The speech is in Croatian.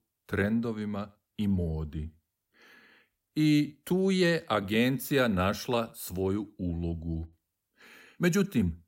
trendovima i modi i tu je agencija našla svoju ulogu. Međutim,